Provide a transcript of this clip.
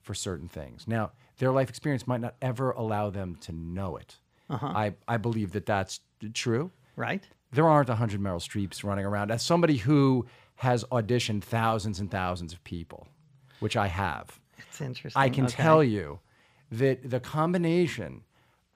for certain things. Now, their life experience might not ever allow them to know it. Uh-huh. I I believe that that's true. Right. There aren't hundred Meryl Streep's running around. As somebody who has auditioned thousands and thousands of people, which I have, it's interesting. I can okay. tell you. That the combination